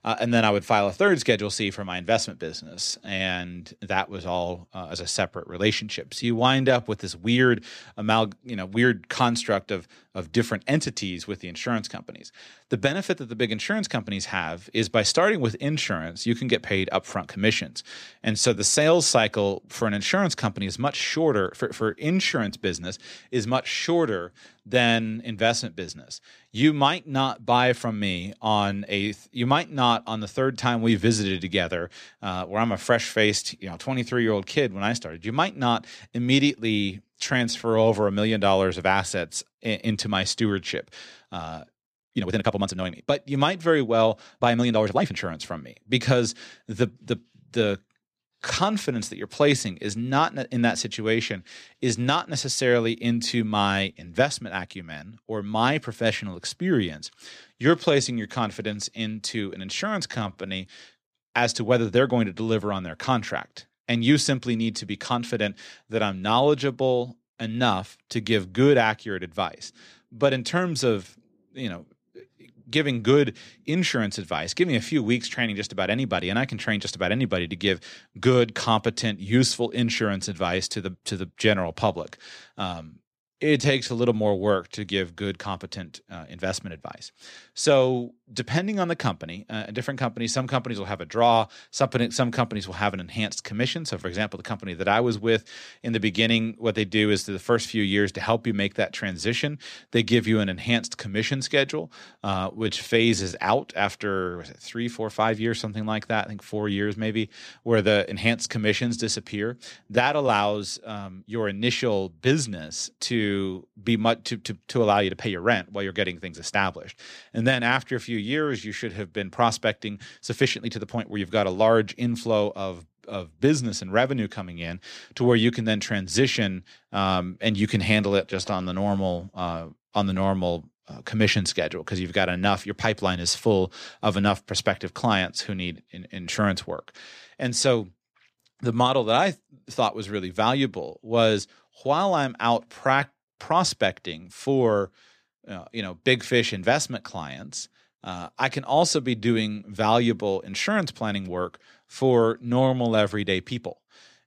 and then I would file a third Schedule C for my investment business. And that was all uh, as a separate relationship. So you wind up with this weird, amalg- you know, weird construct of, of different entities with the insurance companies. The benefit that the big insurance companies have is by starting with. Insurance, you can get paid upfront commissions. And so the sales cycle for an insurance company is much shorter, for, for insurance business is much shorter than investment business. You might not buy from me on a, th- you might not on the third time we visited together, uh, where I'm a fresh faced, you know, 23 year old kid when I started, you might not immediately transfer over a million dollars of assets I- into my stewardship. Uh, you know within a couple of months of knowing me, but you might very well buy a million dollars of life insurance from me because the, the the confidence that you're placing is not in that situation is not necessarily into my investment acumen or my professional experience you're placing your confidence into an insurance company as to whether they're going to deliver on their contract, and you simply need to be confident that I'm knowledgeable enough to give good accurate advice but in terms of you know giving good insurance advice giving me a few weeks training just about anybody and i can train just about anybody to give good competent useful insurance advice to the to the general public um it takes a little more work to give good competent uh, investment advice. so depending on the company, a uh, different company, some companies will have a draw, some, some companies will have an enhanced commission. so, for example, the company that i was with in the beginning, what they do is the first few years to help you make that transition, they give you an enhanced commission schedule, uh, which phases out after three, four, five years, something like that, i think four years maybe, where the enhanced commissions disappear. that allows um, your initial business to, be much, to, to, to allow you to pay your rent while you're getting things established and then after a few years you should have been prospecting sufficiently to the point where you've got a large inflow of, of business and revenue coming in to where you can then transition um, and you can handle it just on the normal uh, on the normal uh, commission schedule because you've got enough your pipeline is full of enough prospective clients who need in, insurance work and so the model that I th- thought was really valuable was while I'm out practicing prospecting for uh, you know big fish investment clients uh, i can also be doing valuable insurance planning work for normal everyday people